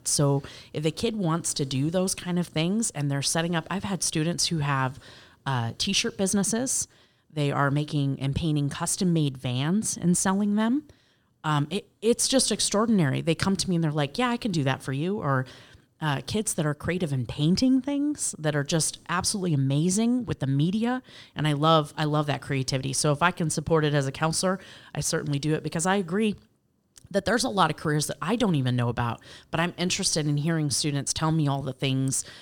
so if the kid wants to do those kind of things and they're setting up i've had students who have uh, t-shirt businesses they are making and painting custom made vans and selling them um, it, it's just extraordinary they come to me and they're like yeah i can do that for you or uh, kids that are creative in painting things that are just absolutely amazing with the media and i love i love that creativity so if i can support it as a counselor i certainly do it because i agree that there's a lot of careers that i don't even know about but i'm interested in hearing students tell me all the things